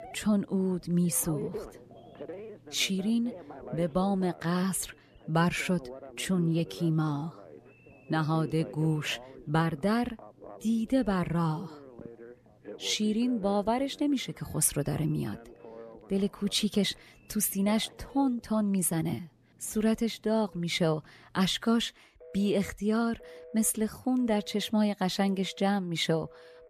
چون اود میسوخت شیرین به بام قصر بر شد چون یکی ماه نهاده گوش بر در دیده بر راه شیرین باورش نمیشه که خسرو داره میاد دل کوچیکش تو سینش تون تون میزنه صورتش داغ میشه و اشکاش بی اختیار مثل خون در چشمای قشنگش جمع میشه و